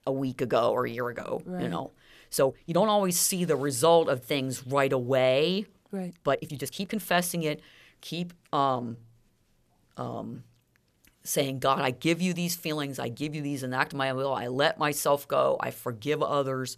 a week ago or a year ago, right. you know? So you don't always see the result of things right away, Right. but if you just keep confessing it, keep um, um, saying, God, I give you these feelings, I give you these and the act of my will, I let myself go, I forgive others.